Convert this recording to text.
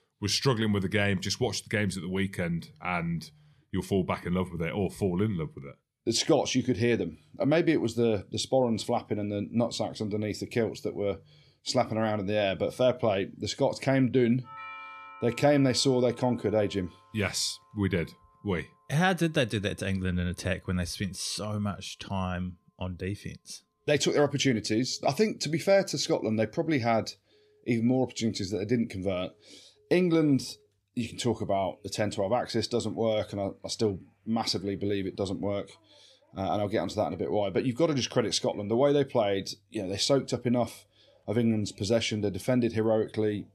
Was struggling with the game, just watch the games at the weekend and you'll fall back in love with it or fall in love with it. The Scots, you could hear them. and Maybe it was the, the sporans flapping and the nutsacks underneath the kilts that were slapping around in the air, but fair play. The Scots came dune. They came, they saw, they conquered, eh, Jim? Yes, we did. We. How did they do that to England in attack when they spent so much time on defence? They took their opportunities. I think, to be fair to Scotland, they probably had even more opportunities that they didn't convert. England, you can talk about the 10-12 axis doesn't work, and I, I still massively believe it doesn't work. Uh, and I'll get onto that in a bit why. But you've got to just credit Scotland the way they played. You know they soaked up enough of England's possession. They defended heroically,